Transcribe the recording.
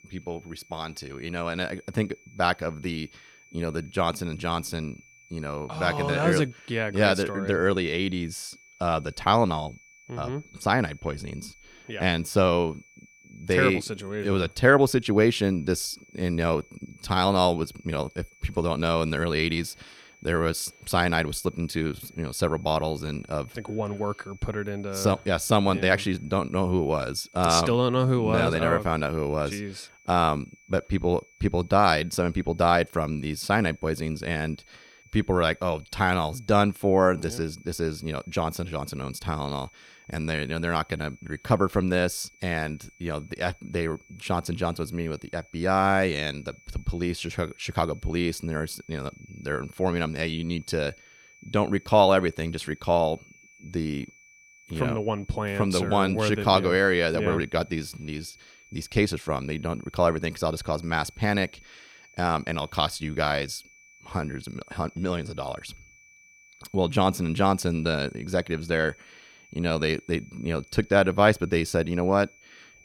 people respond to you know and I, I think back of the you know the Johnson and Johnson you know back oh, in the that early eighties. Uh, the Tylenol uh, mm-hmm. cyanide poisonings, yeah. and so they terrible situation. it was a terrible situation. This you know Tylenol was you know if people don't know in the early 80s there was cyanide was slipped into you know several bottles and of I think one worker put it into some, yeah someone you know, they actually don't know who it was um, still don't know who it was no they oh, never found out who it was um, but people people died seven people died from these cyanide poisonings and. People were like, "Oh, Tylenol's done for. Yeah. This is this is you know Johnson Johnson owns Tylenol, and they you know, they're not going to recover from this. And you know the F, they Johnson Johnson was meeting with the FBI and the, the police, Chicago, Chicago police, and they're you know they're informing yeah. them that hey, you need to don't recall everything. Just recall the, you from, know, the plant from the one plan from the one Chicago do, area that yeah. where we got these these these cases from. They don't recall everything because I'll just cause mass panic, um, and I'll cost you guys." Hundreds of millions of dollars. Well, Johnson and Johnson, the executives there, you know, they they you know took that advice, but they said, you know what,